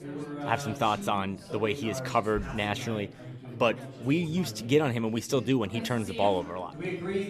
I have some thoughts on the way he is covered nationally, but we used to get on him and we still do when he turns the ball over a lot.